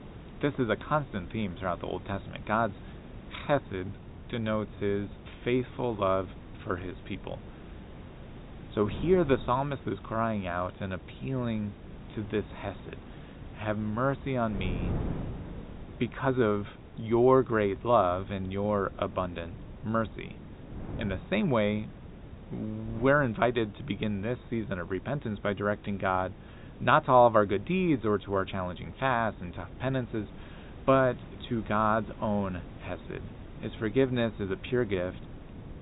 This is a constant theme throughout the Old Testament. God's chesed denotes his faithful love for his people. So here the psalmist is crying out and appealing to this chesed have mercy on me because of your great love and your abundant mercy. In the same way, we're invited to begin this season of repentance by directing God not to all of our good deeds or to our challenging fasts and tough penances but to God's own hesed his forgiveness is a pure gift